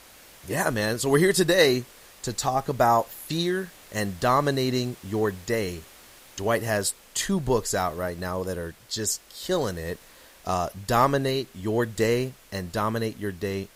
yeah, man. So, we're here today to talk about fear and dominating your day. Dwight has two books out right now that are just killing it uh, Dominate Your Day and Dominate Your Day